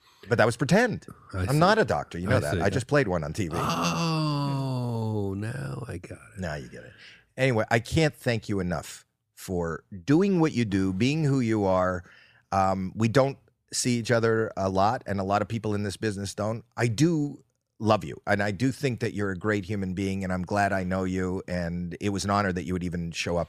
But that was pretend. I I'm see. not a doctor, you know I that. See. I just played one on TV. Oh you no. Know i got it now you get it anyway i can't thank you enough for doing what you do being who you are um, we don't see each other a lot and a lot of people in this business don't i do love you and i do think that you're a great human being and i'm glad i know you and it was an honor that you would even show